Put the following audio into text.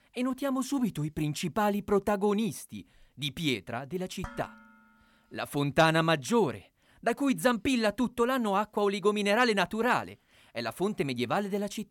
e notiamo subito i principali protagonisti di pietra della città. La fontana maggiore. Da cui zampilla tutto l'anno acqua oligominerale naturale, è la fonte medievale della